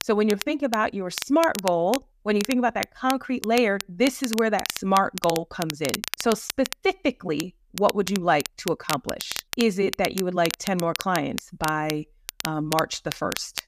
So, when you think about your SMART goal, when you think about that concrete layer, this is where that SMART goal comes in. So, specifically, what would you like to accomplish? Is it that you would like 10 more clients by uh, March the 1st?